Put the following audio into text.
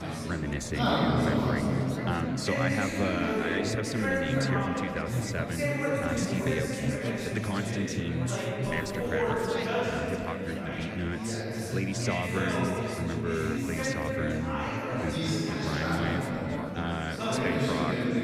reminiscing and, and remembering. Um, so I have, uh, I just have some of the names here from 2007: uh, Steve Aoki, The Constantines, Mastercraft, uh, Hip Hop Group, The Beatnuts, Lady Sovereign. Remember Lady Sovereign and the the, the Grime Wave, uh, Spank Rock,